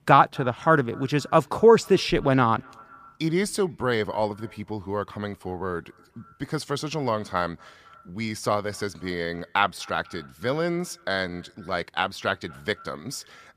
got to the heart of it, which is of course, this shit went on. It is so brave, all of the people who are coming forward, because for such a long time, we saw this as being abstracted villains and like abstracted victims.